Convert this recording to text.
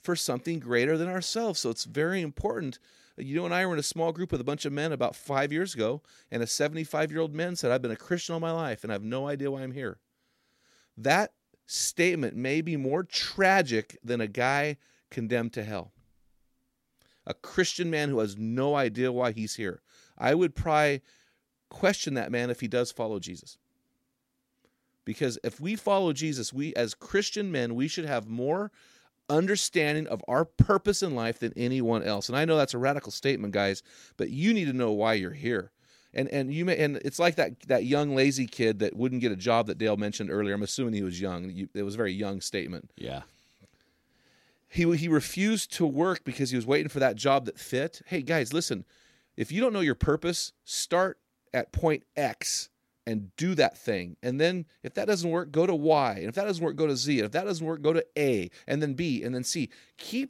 for something greater than ourselves so it's very important you know and i were in a small group with a bunch of men about five years ago and a 75 year old man said i've been a christian all my life and i have no idea why i'm here that statement may be more tragic than a guy condemned to hell a christian man who has no idea why he's here i would probably question that man if he does follow jesus because if we follow jesus we as christian men we should have more understanding of our purpose in life than anyone else and I know that's a radical statement guys but you need to know why you're here and and you may and it's like that that young lazy kid that wouldn't get a job that Dale mentioned earlier I'm assuming he was young it was a very young statement yeah he he refused to work because he was waiting for that job that fit hey guys listen if you don't know your purpose start at point X. And do that thing. And then if that doesn't work, go to Y. And if that doesn't work, go to Z. And if that doesn't work, go to A. And then B and then C. Keep